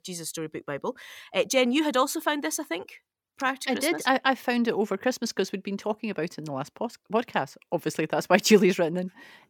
Jesus Storybook Bible. Uh, Jen, you had also found this, I think. Prior to I did. I, I found it over Christmas because we'd been talking about it in the last podcast. Obviously, that's why Julie's written. in